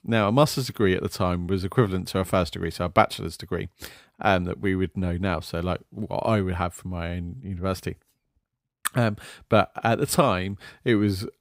Now, a master's degree at the time was equivalent to a first degree, so a bachelor's degree, um, that we would know now. So, like what I would have from my own university. Um, but at the time, it was